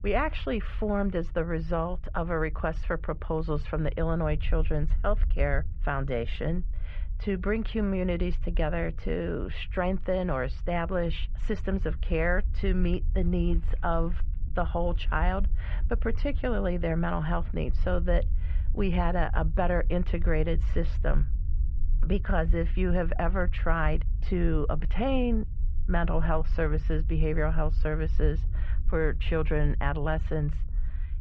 we actually formed as the result of a request for proposals from the Illinois Children's Health Care Foundation to bring communities together to strengthen or establish systems of care to meet the needs of the whole child, but particularly their mental health needs, so that we had a, a better integrated system. Because if you have ever tried to obtain Mental health services, behavioral health services for children,